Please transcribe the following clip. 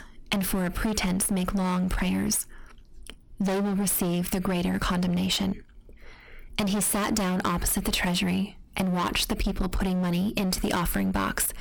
and for a pretense make long prayers. They will receive the greater condemnation. And he sat down opposite the treasury. And watched the people putting money into the offering box.